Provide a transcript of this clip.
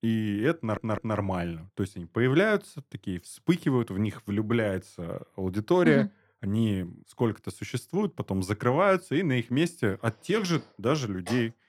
и это нормально. То есть они появляются, такие вспыхивают, в них влюбляется аудитория, mm-hmm. они сколько-то существуют, потом закрываются и на их месте от тех же даже людей,